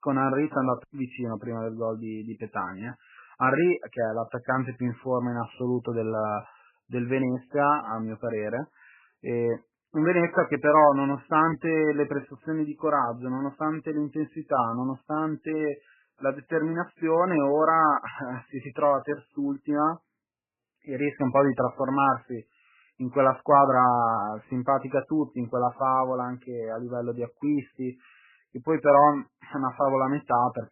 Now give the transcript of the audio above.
con Henry ci è andato vicino prima del gol di, di Petagna. Henry, che è l'attaccante più in forma in assoluto del, del Venezia, a mio parere. E un Venezia che però, nonostante le prestazioni di coraggio, nonostante l'intensità, nonostante... La determinazione ora si ritrova terzultima e rischia un po' di trasformarsi in quella squadra simpatica a tutti, in quella favola anche a livello di acquisti, che poi però è una favola a metà